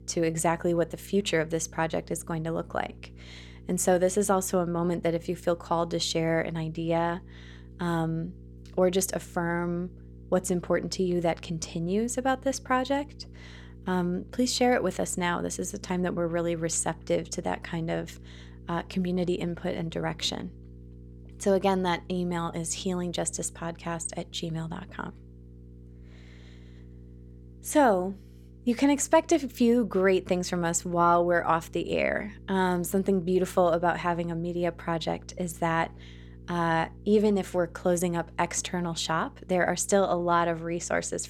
to exactly what the future of this project is going to look like. And so, this is also a moment that if you feel called to share an idea um, or just affirm what's important to you that continues about this project, um, please share it with us now. This is a time that we're really receptive to that kind of uh, community input and direction. So, again, that email is healingjusticepodcast at gmail.com. So, you can expect a few great things from us while we're off the air. Um, something beautiful about having a media project is that uh, even if we're closing up external shop, there are still a lot of resources